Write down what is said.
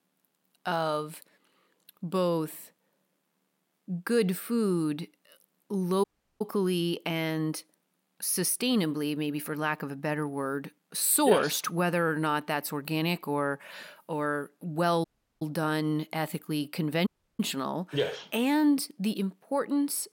of both good food locally and sustainably, maybe for lack of a better word, sourced, yes. whether or not that's organic or, or well done, ethically conventional, yes. and the importance